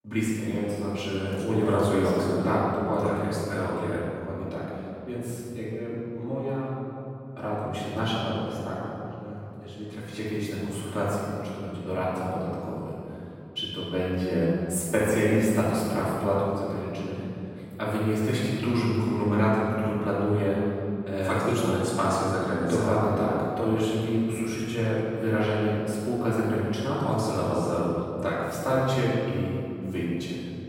bliskie, nie? To znaczy unia europejska. Tak, dokładnie. Tak jest EOG, dokładnie tak. Więc jakby moja rada, myślę, nasza rada jest taka, że jeżeli traficie kiedyś na konsultację, czy to będzie doradca podatkowy. Czy to będzie specjalista do spraw podatków zagranicznych, a wy nie jesteście dużym konglomeratem, który planuje. E, Faktyczną ekspansję zagraniczną. Dokładnie tak. To jeżeli usłyszycie wyrażenie spółka zagraniczna. On chce na was zarobić. Tak, wstańcie i wyjdźcie,